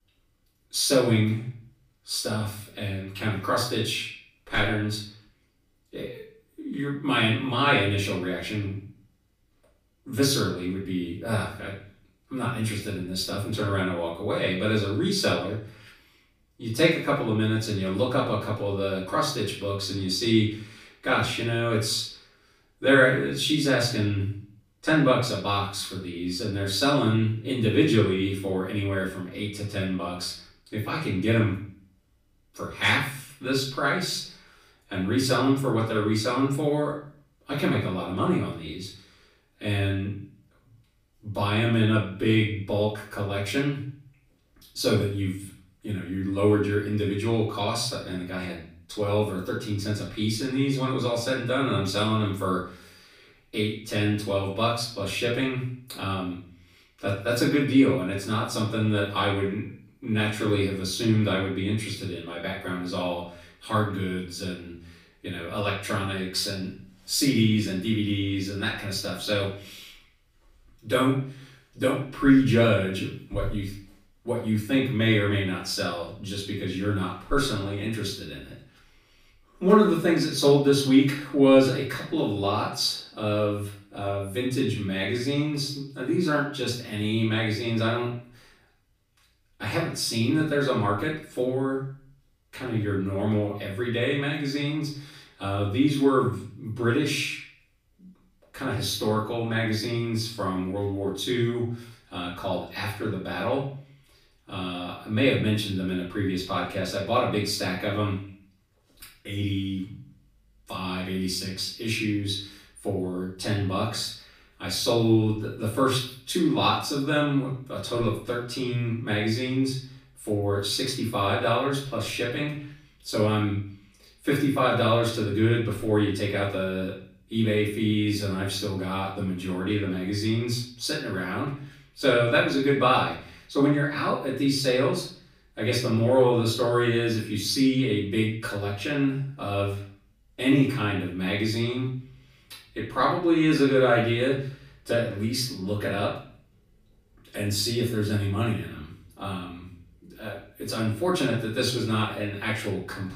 sewing stuff and counted kind of cross stitch patterns, my, my initial reaction viscerally would be, oh, God, I'm not interested in this stuff, and turn around and walk away. But as a reseller, you take a couple of minutes and you look up a couple of the cross stitch books and you see gosh you know it's there she's asking 10 bucks a box for these and they're selling individually for anywhere from 8 to 10 bucks if I can get them for half this price and resell them for what they're reselling for I can make a lot of money on these and buy them in a big bulk collection so that you've you know, you lowered your individual cost. I think I had twelve or thirteen cents a piece in these when it was all said and done, and I'm selling them for 8, 10, 12 bucks plus shipping. Um, that that's a good deal, and it's not something that I would naturally have assumed I would be interested in. My background is all hard goods and you know electronics and CDs and DVDs and that kind of stuff. So don't don't prejudge what you. Th- what you think may or may not sell, just because you're not personally interested in it. One of the things that sold this week was a couple of lots of uh, vintage magazines. Now, these aren't just any magazines. I don't. I haven't seen that there's a market for kind of your normal everyday magazines. Uh, these were v- British kind of historical magazines from World War II, uh, called After the Battle. Uh, i may have mentioned them in a previous podcast i bought a big stack of them 85 86 issues for 10 bucks i sold the first two lots of them with a total of 13 magazines for 65 dollars plus shipping so i'm 55 dollars to the good before you take out the ebay fees and i've still got the majority of the magazines sitting around so that was a good buy. So, when you're out at these sales, I guess the moral of the story is if you see a big collection of any kind of magazine, it probably is a good idea to at least look it up and see if there's any money in them. Um, uh, it's unfortunate that this was not an actual